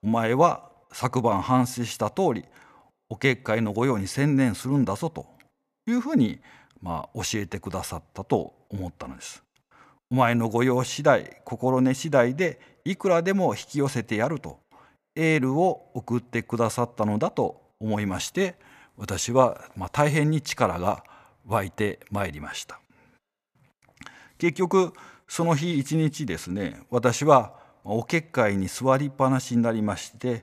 お前は昨晩反省した通りお結界の御用に専念するんだぞというふうに、まあ、教えてくださったと思ったのです。お前の御用次第心根次第でいくらでも引き寄せてやるとエールを送ってくださったのだと思いまして私はまあ大変に力が湧いてまいりました。結局その日一日ですね私はお結界に座りっぱなしになりまして